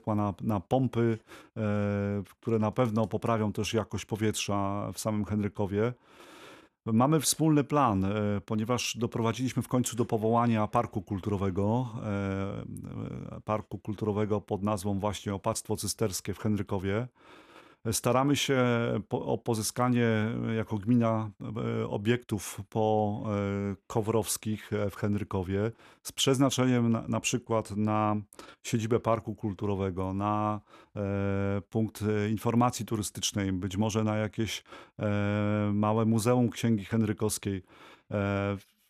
na, na pompy, które na pewno poprawią też jakość powietrza w samym Henrykowie. Mamy wspólny plan, ponieważ doprowadziliśmy w końcu do powołania parku kulturowego, parku kulturowego pod nazwą właśnie Opactwo Cysterskie w Henrykowie staramy się po, o pozyskanie jako gmina obiektów po w Henrykowie z przeznaczeniem na, na przykład na siedzibę parku kulturowego na punkt informacji turystycznej być może na jakieś małe muzeum księgi henrykowskiej